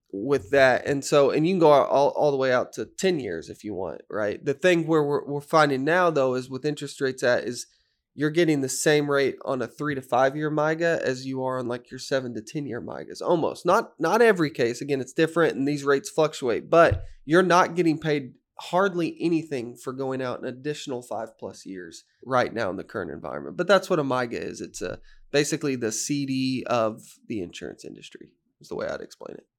with that. And so, and you can go out all, all the way out to 10 years if you want, right? The thing where we're, we're finding now though, is with interest rates at is you're getting the same rate on a three to five year MIGA as you are on like your seven to ten year MIGAs, almost. Not not every case. Again, it's different, and these rates fluctuate. But you're not getting paid hardly anything for going out an additional five plus years right now in the current environment. But that's what a MIGA is. It's a basically the CD of the insurance industry. Is the way I'd explain it.